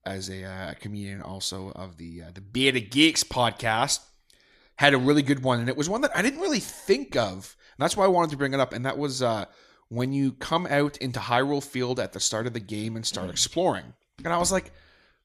as a uh, comedian also of the uh, *The of Geeks* podcast, had a really good one, and it was one that I didn't really think of, and that's why I wanted to bring it up. And that was uh, when you come out into Hyrule Field at the start of the game and start exploring, and I was like,